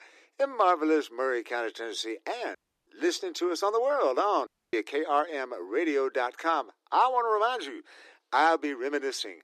in marvelous Murray County, Tennessee, and listening to us on the world on WKRMradio.com. I want to remind you, I'll be reminiscing